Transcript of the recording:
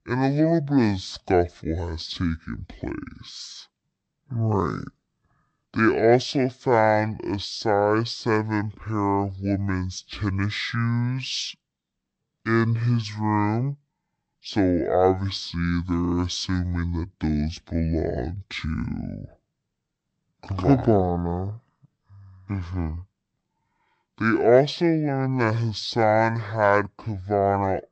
and a little bit of the scuffle has taken place. Right. They also found a size seven pair of women's tennis shoes in his room. So obviously, they're assuming that those belong to Kavana. Kavana. Mm-hmm. They also learned that Hassan had Kavana